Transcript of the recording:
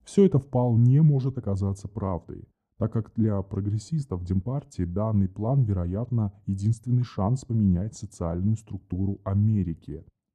Все это вполне может оказаться правдой, так как для прогрессистов Демпартии данный план, вероятно, единственный шанс поменять социальную структуру Америки,